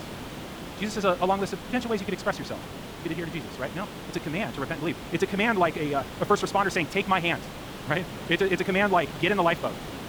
Jesus is a, a long list of potential ways you could express yourself. You could adhere to Jesus, right? No. It's a command to repent and believe. It's a command like a, uh, a first responder saying, Take my hand, right? It's a, it's a command like, Get in the lifeboat.